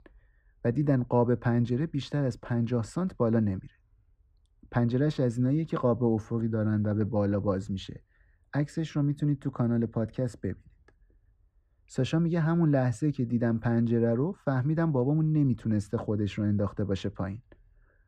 و دیدن قاب پنجره بیشتر از 50 سانت بالا نمیره. پنجرهش از اینایی که قاب افقی دارن و به بالا باز میشه. عکسش رو میتونید تو کانال پادکست ببینید. ساشا میگه همون لحظه که دیدم پنجره رو فهمیدم بابامون نمیتونسته خودش رو انداخته باشه پایین.